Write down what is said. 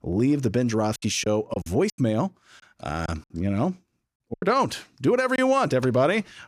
Leave the Ben Jarofsky show a voicemail. Uh, you know, or don't. Do whatever you want, everybody.